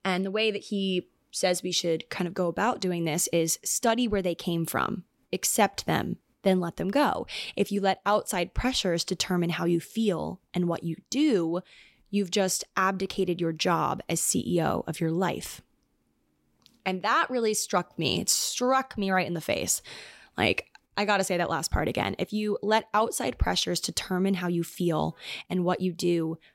And the way that he says we should kind of go about doing this is study where they came from, accept them, then let them go. If you let outside pressures determine how you feel and what you do, you've just abdicated your job as CEO of your life. And that really struck me. It struck me right in the face. Like, I got to say that last part again. If you let outside pressures determine how you feel and what you do,